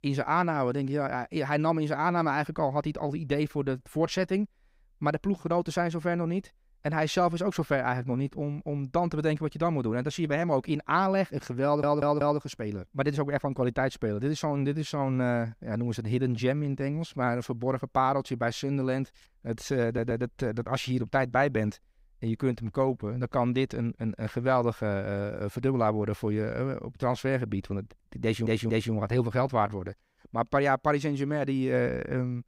in zijn aanname, ja, hij nam in zijn aanname eigenlijk al, had hij het al idee voor de voortzetting. Maar de ploeggenoten zijn zover nog niet. En hij zelf is ook zover eigenlijk nog niet om, om dan te bedenken wat je dan moet doen. En dan zie je bij hem ook in aanleg een geweldige speler. Maar dit is ook echt van een kwaliteitsspeler. Dit is zo'n, dit is zo'n uh, ja, noemen ze het, hidden gem in het Engels. Maar een verborgen pareltje bij Sunderland. Het, uh, dat, uh, dat als je hier op tijd bij bent en je kunt hem kopen. Dan kan dit een, een, een geweldige uh, verdubbelaar worden voor je uh, op het transfergebied. Want het, deze jongen gaat heel veel geld waard worden. Maar ja, Paris Saint-Germain die... Uh, um,